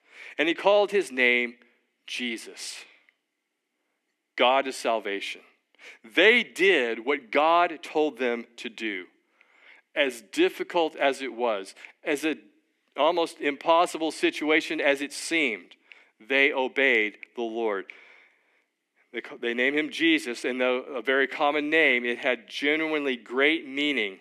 and he called his name jesus god is salvation they did what god told them to do as difficult as it was as an almost impossible situation as it seemed they obeyed the lord they name him Jesus, and though a very common name, it had genuinely great meaning